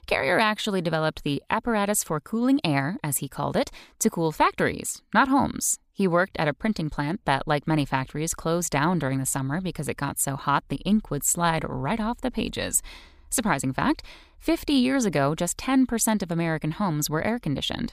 Carrier actually developed the "apparatus for cooling air," as he called it, to cool factories, not homes. He worked at a printing plant that, like many factories, closed down during the summer because it got so hot the ink would slide right off the pages. Surprising fact, 50 years ago, just 10% of American homes were air conditioned.